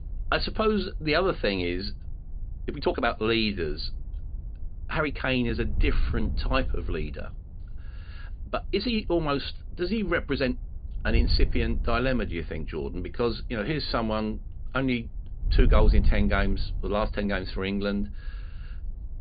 I suppose the other thing is if we talk about leaders, Harry Kane is a different type of leader. But is he almost, does he represent an incipient dilemma, do you think, Jordan? Because, you know, here's someone, only two goals in 10 games, or the last 10 games for England.